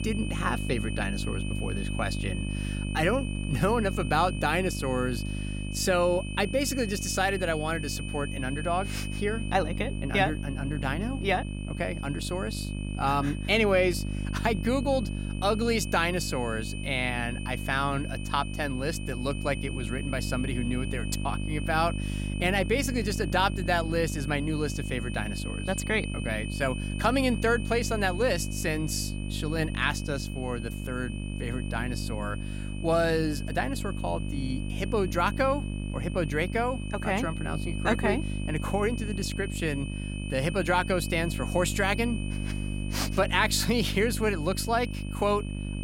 didn't have favorite dinosaurs before this question. I don't know enough about dinosaurs, so I basically just decided that I wanted to support an underdog here. I like it. An, yeah. under, an under dino. Yeah. Okay. Undersaurus. Um, anyways i googled ugliest dinosaurs and i found a top 10 list that looked like it was written by somebody who knew what they were talking about and i basically just adopted that list as my new list of favorite dinosaurs that's great okay so coming in third place on that list since shalin asked us for the third favorite dinosaur was a dinosaur called the hippodraco or hippodraco i'm okay. sure i'm pronouncing it correctly okay. and according to the description the hippodraco stands for horse dragon but actually here's what it looks like quote